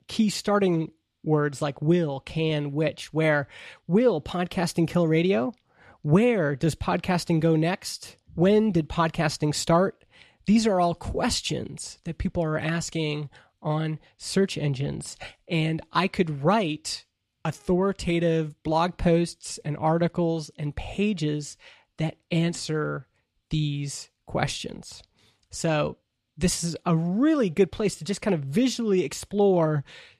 key starting. Words like will, can, which, where will podcasting kill radio? Where does podcasting go next? When did podcasting start? These are all questions that people are asking on search engines. And I could write authoritative blog posts and articles and pages that answer these questions. So this is a really good place to just kind of visually explore